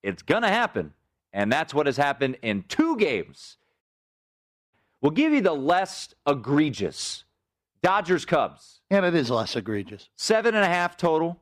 It's going to happen. And that's what has happened in two games We'll give you the less egregious Dodgers Cubs. And yeah, it is less egregious. Seven and a half total,